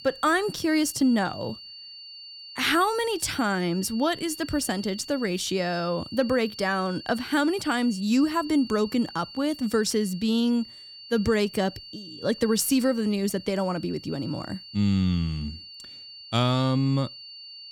but i'm curious to know how many times what is the percentage the ratio the breakdown of how many times you have been broken up with versus being the breakup e, like the receiver of the news that they don't want to be with you anymore. Mm. um.